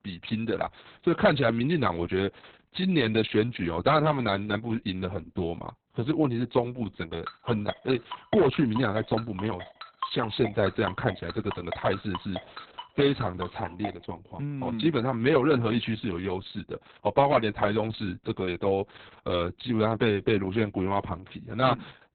比拼的啦。所以看起来，民进党我觉得今年的选举哦，当然他们南南部赢了很多嘛，可是问题是中部整个很难，哎、欸，过去民进党在中部没有像现在这样看起来，这个整个态势是。非常的惨烈的状况、嗯，哦，基本上没有任何一区是有优势的，哦，包括连台中市这个也都，呃，基本上被被卢俊宇、古玉旁批。那